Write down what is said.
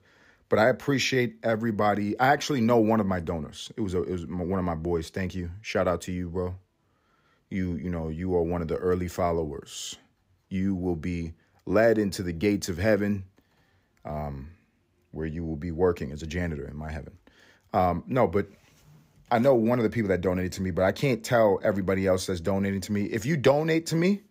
But I appreciate everybody. I actually know one of my donors. It was a, it was one of my boys. Thank you. Shout out to you, bro. You you know, you are one of the early followers. You will be led into the gates of heaven um where you will be working as a janitor in my heaven. Um no, but I know one of the people that donated to me, but I can't tell everybody else that's donating to me. If you donate to me,